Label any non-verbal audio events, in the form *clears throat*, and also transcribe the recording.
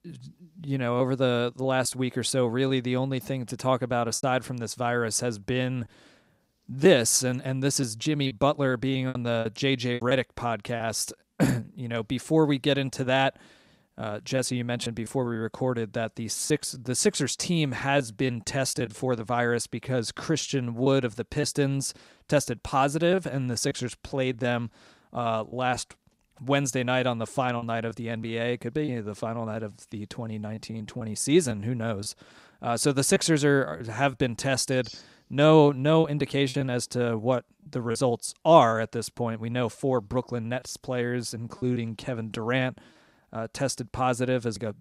you know, over the, the last week or so, really the only thing to talk about aside from this virus has been this and, and this is Jimmy Butler being on the JJ Reddick podcast. *clears throat* you know, before we get into that, uh, Jesse, you mentioned before we recorded that the Six the Sixers team has been tested for the virus because Christian Wood of the Pistons tested positive and the Sixers played them uh, last wednesday night on the final night of the NBA could be you know, the final night of the 2019-20 season who knows uh, so the sixers are, are have been tested no no indication as to what the results are at this point we know four Brooklyn Nets players including Kevin Durant uh, tested positive has got